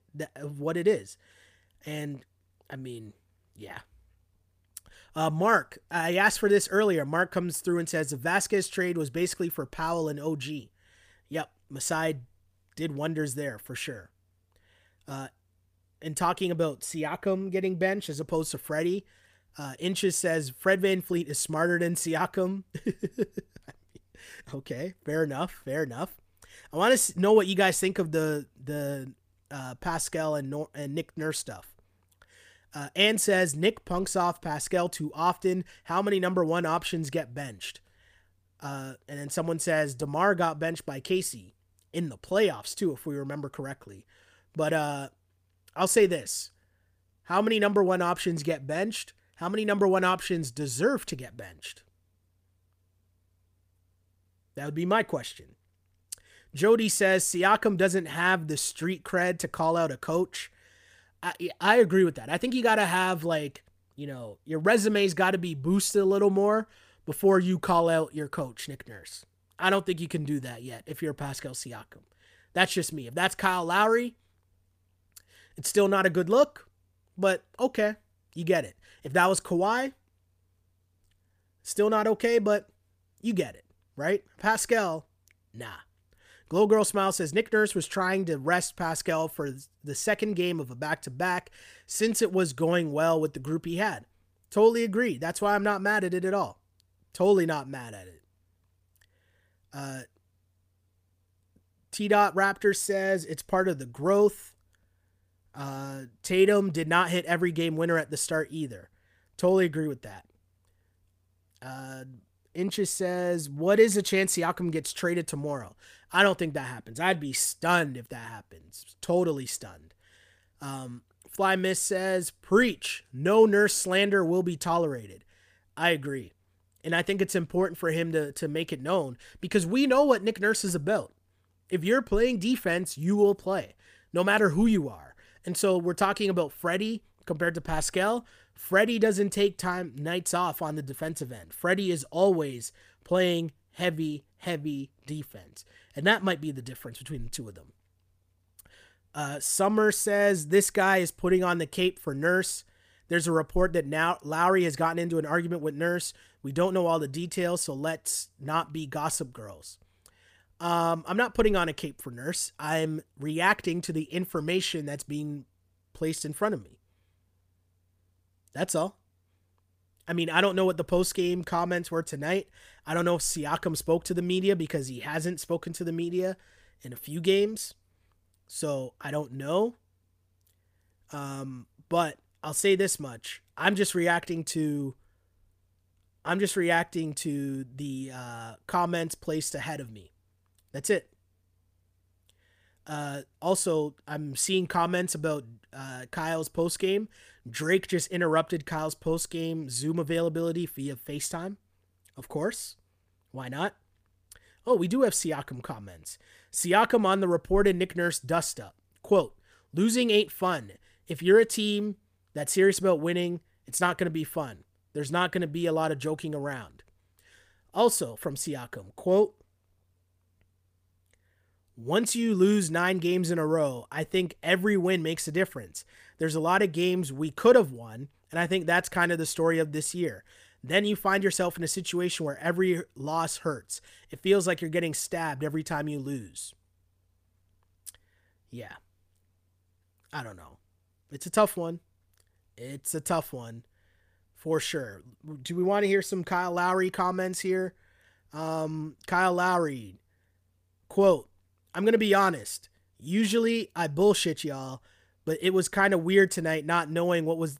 of what it is, and I mean, yeah. Uh, Mark, I asked for this earlier. Mark comes through and says the Vasquez trade was basically for Powell and OG. Yep, Masai did wonders there for sure. Uh, and talking about Siakam getting bench as opposed to Freddie. Uh, Inches says Fred Van Fleet is smarter than Siakam. okay, fair enough. Fair enough. I want to s- know what you guys think of the the uh, Pascal and, Nor- and Nick Nurse stuff. Uh, Ann says Nick punks off Pascal too often. How many number one options get benched? Uh, and then someone says DeMar got benched by Casey in the playoffs, too, if we remember correctly. But uh, I'll say this How many number one options get benched? How many number 1 options deserve to get benched? That'd be my question. Jody says Siakam doesn't have the street cred to call out a coach. I I agree with that. I think you got to have like, you know, your resume's got to be boosted a little more before you call out your coach, Nick Nurse. I don't think you can do that yet if you're Pascal Siakam. That's just me. If that's Kyle Lowry, it's still not a good look. But okay. You get it. If that was Kawhi, still not okay. But you get it, right? Pascal, nah. Glow Girl Smile says Nick Nurse was trying to rest Pascal for the second game of a back-to-back, since it was going well with the group he had. Totally agree. That's why I'm not mad at it at all. Totally not mad at it. Uh, T. Dot Raptor says it's part of the growth uh tatum did not hit every game winner at the start either totally agree with that uh inches says what is the chance the outcome gets traded tomorrow i don't think that happens i'd be stunned if that happens totally stunned um fly miss says preach no nurse slander will be tolerated i agree and i think it's important for him to to make it known because we know what nick nurse is about if you're playing defense you will play no matter who you are and so we're talking about Freddie compared to Pascal. Freddie doesn't take time nights off on the defensive end. Freddie is always playing heavy, heavy defense. And that might be the difference between the two of them. Uh, Summer says this guy is putting on the cape for nurse. There's a report that now Lowry has gotten into an argument with nurse. We don't know all the details, so let's not be gossip girls. Um, I'm not putting on a cape for nurse. I'm reacting to the information that's being placed in front of me. That's all. I mean, I don't know what the post game comments were tonight. I don't know if Siakam spoke to the media because he hasn't spoken to the media in a few games, so I don't know. Um, but I'll say this much: I'm just reacting to. I'm just reacting to the uh, comments placed ahead of me. That's it. Uh, also, I'm seeing comments about uh, Kyle's postgame. Drake just interrupted Kyle's postgame Zoom availability via FaceTime. Of course. Why not? Oh, we do have Siakam comments. Siakam on the reported Nick Nurse dust up. Quote Losing ain't fun. If you're a team that's serious about winning, it's not going to be fun. There's not going to be a lot of joking around. Also, from Siakam Quote. Once you lose nine games in a row, I think every win makes a difference. There's a lot of games we could have won, and I think that's kind of the story of this year. Then you find yourself in a situation where every loss hurts. It feels like you're getting stabbed every time you lose. Yeah. I don't know. It's a tough one. It's a tough one for sure. Do we want to hear some Kyle Lowry comments here? Um, Kyle Lowry, quote, i'm gonna be honest usually i bullshit y'all but it was kind of weird tonight not knowing what was